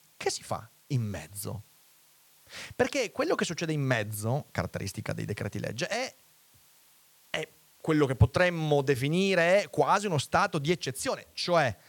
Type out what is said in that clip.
Che si fa in mezzo? Perché quello che succede in mezzo, caratteristica dei decreti legge, è... Quello che potremmo definire è quasi uno stato di eccezione. Cioè